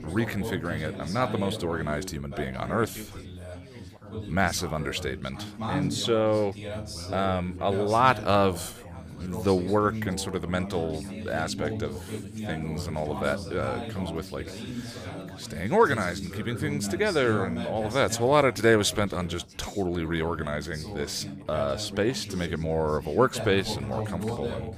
reconfiguring it. I'm not the most organized human being on earth. Massive understatement. And so um, a lot of the work and sort of the mental aspect of, Things and all of that uh, comes with like staying organized and keeping things together and all of that. So, a lot of today was spent on just totally reorganizing this uh, space to make it more of a workspace and more comfortable and